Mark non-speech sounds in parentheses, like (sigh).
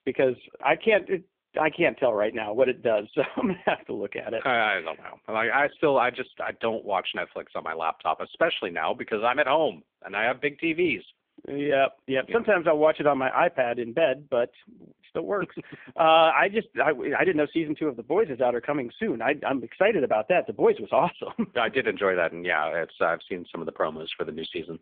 because I can't. It, I can't tell right now what it does, so I'm gonna have to look at it. I, I don't know. Like I still, I just, I don't watch Netflix on my laptop, especially now because I'm at home and I have big TVs. Yep, yep. Yep. Sometimes I'll watch it on my iPad in bed, but it still works. (laughs) uh, I just I, I didn't know season two of The Boys is out or coming soon. I, I'm excited about that. The Boys was awesome. (laughs) I did enjoy that. And yeah, it's I've seen some of the promos for the new season.